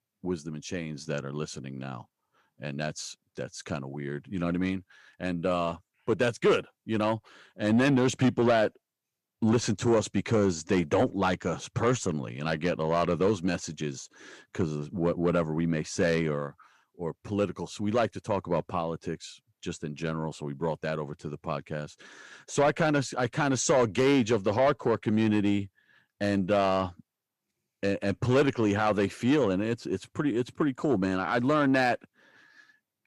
wisdom and chains that are listening now and that's that's kind of weird you know what i mean and uh but that's good you know and then there's people that listen to us because they don't like us personally and i get a lot of those messages cuz of what, whatever we may say or or political so we like to talk about politics just in general so we brought that over to the podcast so i kind of i kind of saw gauge of the hardcore community and uh and, and politically how they feel and it's it's pretty it's pretty cool man i learned that